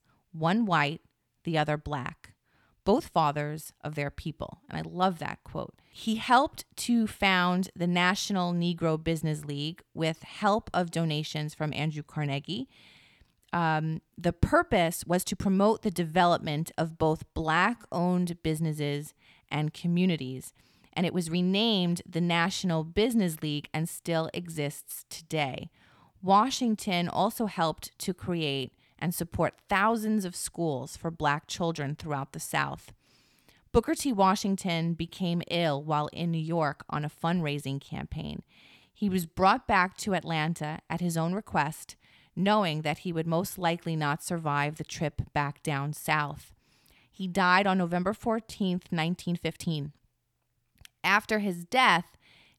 one white, the other black. Both fathers of their people. And I love that quote. He helped to found the National Negro Business League with help of donations from Andrew Carnegie. Um, the purpose was to promote the development of both Black owned businesses and communities. And it was renamed the National Business League and still exists today. Washington also helped to create. And support thousands of schools for black children throughout the South. Booker T. Washington became ill while in New York on a fundraising campaign. He was brought back to Atlanta at his own request, knowing that he would most likely not survive the trip back down South. He died on November 14, 1915. After his death,